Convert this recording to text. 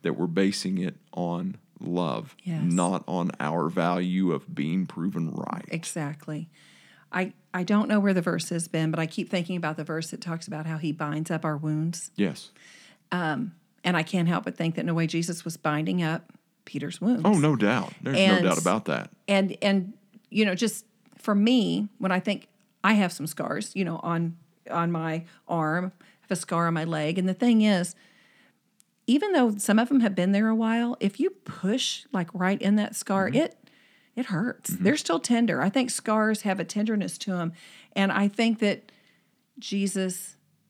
that we're basing it on love, yes. not on our value of being proven right. Exactly. I, I don't know where the verse has been but i keep thinking about the verse that talks about how he binds up our wounds yes um, and i can't help but think that in a way jesus was binding up peter's wounds oh no doubt there's and, no doubt about that and and you know just for me when i think i have some scars you know on on my arm I have a scar on my leg and the thing is even though some of them have been there a while if you push like right in that scar mm-hmm. it it hurts mm-hmm. they're still tender i think scars have a tenderness to them and i think that jesus